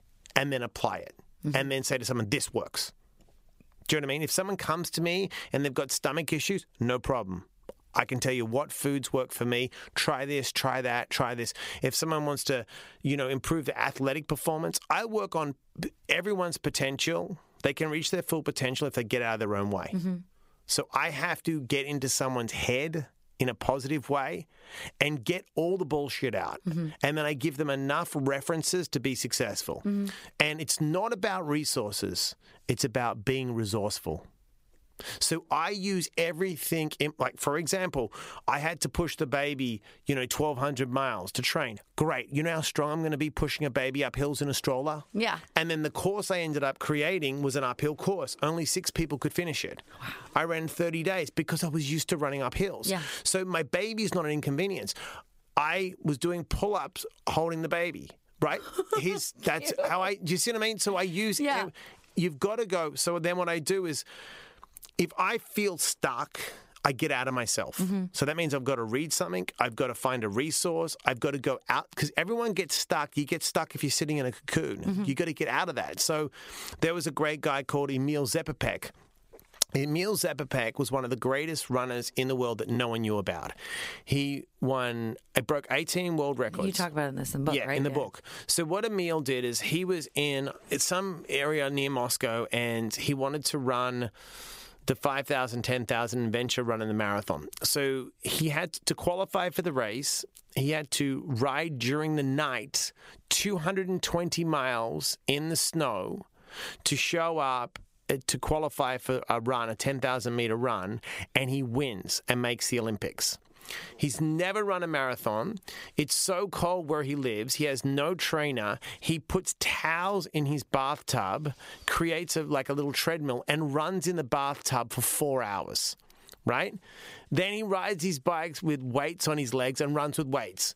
and then apply it mm-hmm. and then say to someone, this works. Do you know what I mean? If someone comes to me and they've got stomach issues, no problem. I can tell you what foods work for me, try this, try that, try this. If someone wants to, you know, improve their athletic performance, I work on everyone's potential. They can reach their full potential if they get out of their own way. Mm-hmm. So I have to get into someone's head in a positive way and get all the bullshit out. Mm-hmm. And then I give them enough references to be successful. Mm-hmm. And it's not about resources, it's about being resourceful so i use everything in, like for example i had to push the baby you know 1200 miles to train great you know how strong i'm going to be pushing a baby up hills in a stroller yeah and then the course i ended up creating was an uphill course only six people could finish it wow. i ran 30 days because i was used to running up hills yeah. so my baby's not an inconvenience i was doing pull-ups holding the baby right His, that's Cute. how i do you see what i mean so i use yeah. you've got to go so then what i do is if I feel stuck, I get out of myself. Mm-hmm. So that means I've got to read something, I've got to find a resource, I've got to go out because everyone gets stuck. You get stuck if you're sitting in a cocoon. Mm-hmm. You got to get out of that. So there was a great guy called Emil Zapperpack. Emil Zapperpack was one of the greatest runners in the world that no one knew about. He won, it broke eighteen world records. You talk about in this book, yeah, right? in yeah. the book. So what Emil did is he was in some area near Moscow and he wanted to run. The 5,000, 10,000 adventure running the marathon. So he had to qualify for the race. He had to ride during the night, 220 miles in the snow to show up to qualify for a run, a 10,000 meter run, and he wins and makes the Olympics. He's never run a marathon. It's so cold where he lives. He has no trainer. He puts towels in his bathtub. Creates a, like a little treadmill and runs in the bathtub for four hours, right? Then he rides his bikes with weights on his legs and runs with weights.